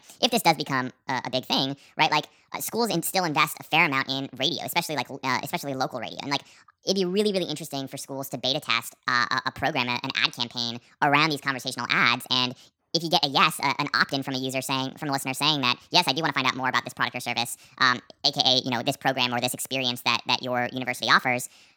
if this does become a, a big thing right like uh, schools in, still invest a fair amount in radio especially like uh, especially local radio and like it'd be really really interesting for schools to beta test uh, a, a program a, an ad campaign around these conversational ads and if you get a yes uh, an opt-in from a user saying from a listener saying that yes i do want to find out more about this product or service um, aka you know this program or this experience that that your university offers